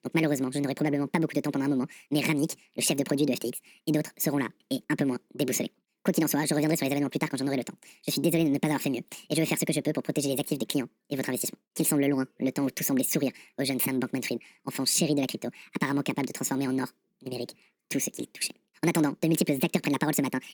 donc malheureusement, je n'aurai probablement pas beaucoup de temps pendant un moment, mais Ramnik, le chef de produit de FTX, et d'autres seront là et un peu moins déboussolés. Quoi qu'il en soit, je reviendrai sur les événements plus tard quand j'en aurai le temps. Je suis désolé de ne pas avoir fait mieux, et je veux faire ce que je peux pour protéger les actifs des clients et votre investissement. Qu'il semble loin. Le temps où tout semblait sourire au jeune Sam Bankman Fried, enfant chéri de la crypto, apparemment capable de transformer en or numérique tout ce qu'il touchait. En attendant, de multiples acteurs prennent la parole ce matin